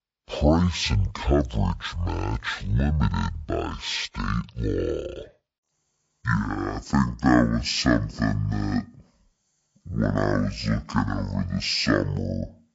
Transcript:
Price and coverage match limited by state law. Yeah, I think that was something that when I was looking over the summer